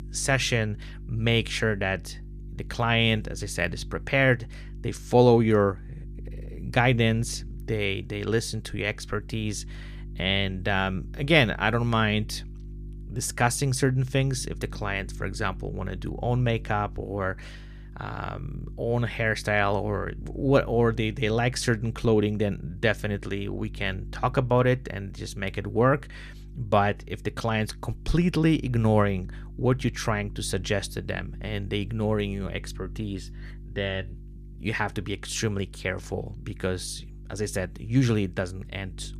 session, make sure that the client, as i said, is prepared. They follow your guidance. They they listen to your expertise, and um, again, I don't mind discussing certain things. If the clients, for example, want to do own makeup or um, own hairstyle, or what or they they like certain clothing, then definitely we can talk about it and just make it work. But if the clients completely ignoring what you're trying to suggest to them, and they ignoring your expertise, then you have to be extremely careful because, as I said, usually it doesn't end